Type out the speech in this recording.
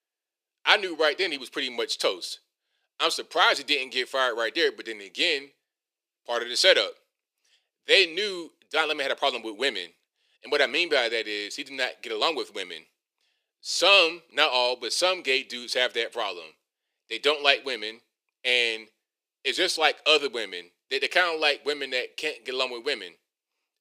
I knew right then he was pretty much toast. I'm surprised he didn't get fired right there. But then again, part of the setup. They knew Don Lemon had a problem with women. And what I mean by that is he did not get along with women. Some, not all, but some gay dudes have that problem. They don't like women and it's just like other women. They, they kind of like women that can't get along with women.